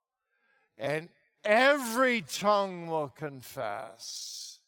And every tongue will confess